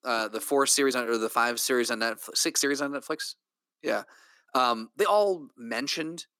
the four series or the five series on Netflix, six series on Netflix. Yeah. Um, they all mentioned,